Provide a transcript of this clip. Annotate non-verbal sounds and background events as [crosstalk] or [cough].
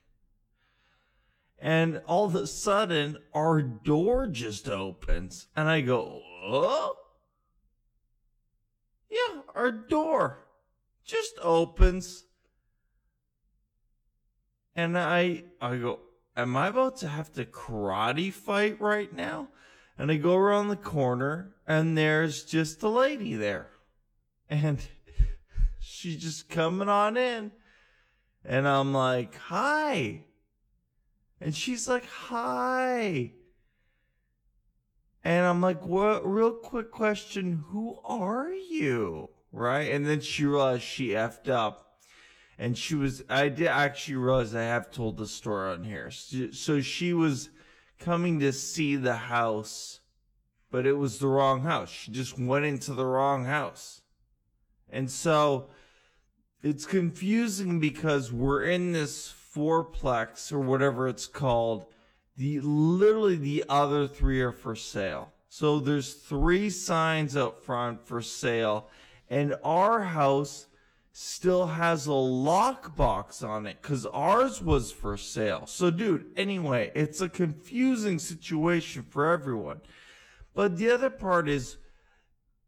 And all of a sudden, our door just opens, and I go, "Oh, yeah." Our door just opens, and I I go, "Am I about to have to karate fight right now?" And I go around the corner, and there's just a lady there, and [laughs] she's just coming on in. And I'm like, hi. And she's like, hi. And I'm like, well, real quick question, who are you? Right. And then she realized she effed up. And she was, I did actually realize I have told the story on here. So she was coming to see the house, but it was the wrong house. She just went into the wrong house. And so it's confusing because we're in this fourplex or whatever it's called. The literally the other three are for sale. So there's three signs up front for sale, and our house. Still has a lockbox on it because ours was for sale. So, dude, anyway, it's a confusing situation for everyone. But the other part is